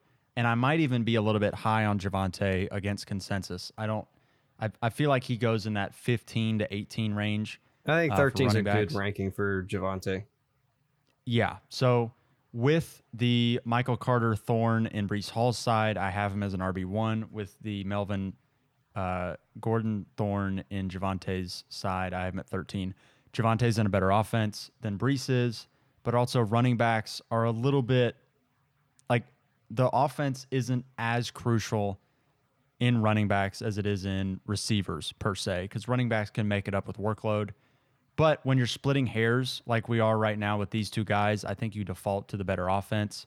And I might even be a little bit high on Javante against consensus. I don't, I, I feel like he goes in that 15 to 18 range. I think 13 uh, is a good backs. ranking for Javante. Yeah. So with the Michael Carter Thorne and Brees Hall side, I have him as an RB1 with the Melvin. Uh, Gordon Thorne in Javante's side. I have at 13. Javante's in a better offense than Brees is, but also running backs are a little bit like the offense isn't as crucial in running backs as it is in receivers per se, because running backs can make it up with workload. But when you're splitting hairs like we are right now with these two guys, I think you default to the better offense.